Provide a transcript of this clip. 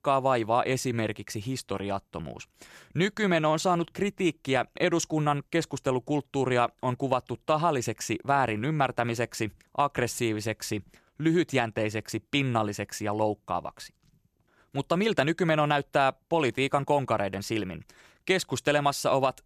vaivaa esimerkiksi historiattomuus. Nykymeno on saanut kritiikkiä. Eduskunnan keskustelukulttuuria on kuvattu tahalliseksi väärin ymmärtämiseksi, aggressiiviseksi, lyhytjänteiseksi, pinnalliseksi ja loukkaavaksi. Mutta miltä nykymeno näyttää politiikan konkareiden silmin? Keskustelemassa ovat